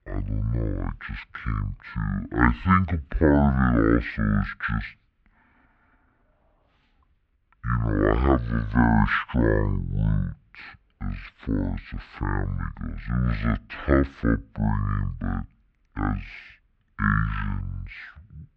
I don't know. I just came to. I think a part of it also is just. You know, I have a very strong root as far as the family goes. It was a tough upbringing, but as. Asians